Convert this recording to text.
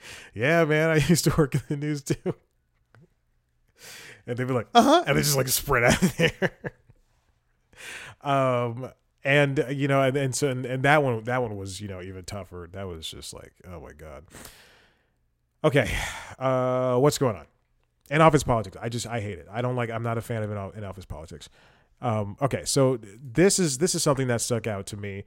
"Yeah, man, I used to work in the news too," and they'd be like, "Uh huh," and they just like spread out there. Um, and you know, and, and so, and, and that one, that one was, you know, even tougher. That was just like, Oh my God. Okay. Uh, what's going on in office politics. I just, I hate it. I don't like, I'm not a fan of in office, in office politics. Um, okay. So this is, this is something that stuck out to me,